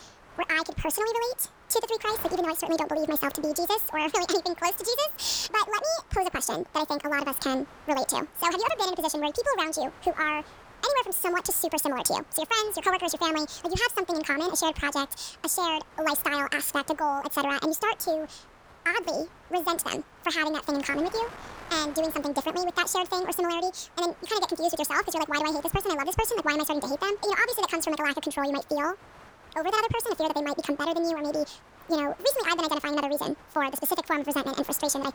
where I could personally relate. To the three christs like even though i certainly don't believe myself to be jesus or really anything close to jesus but let me pose a question that i think a lot of us can relate to so have you ever been in a position where people around you who are anywhere from somewhat to super similar to you so your friends your coworkers your family like you have something in common a shared project a shared lifestyle aspect a goal etc and you start to Oddly resent them for having that thing in common with you and doing something differently with that shared thing or similarity. And then you kind of get confused with yourself because you're like, why do I hate this person? I love this person. Like, why am I starting to hate them? You know, obviously, that comes from like a lack of control you might feel over that other person, a fear that they might become better than you, or maybe, you know, recently I've been identifying another reason. For the specific form of resentment and frustration that I